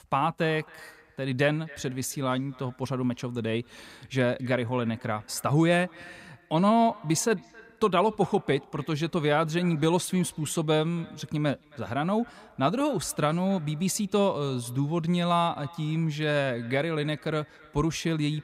pátek, tedy den před vysíláním toho pořadu Match of the Day, že Garyho Linekra stahuje. Ono by se to dalo pochopit, protože to vyjádření bylo svým způsobem, řekněme, zahranou. Na druhou stranu BBC to zdůvodnila tím, že Gary Lineker porušil její